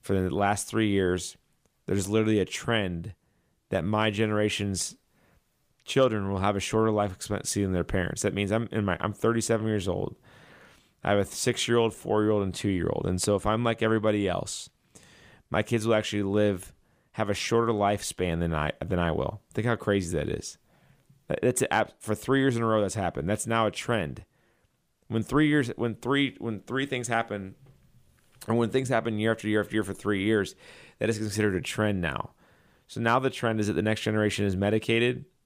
for the last three years there's literally a trend that my generation's Children will have a shorter life expectancy than their parents. That means I'm in my I'm 37 years old. I have a six year old, four year old, and two year old. And so if I'm like everybody else, my kids will actually live have a shorter lifespan than I than I will. Think how crazy that is. That's a, for three years in a row. That's happened. That's now a trend. When three years, when three when three things happen, and when things happen year after year after year for three years, that is considered a trend now. So now the trend is that the next generation is medicated.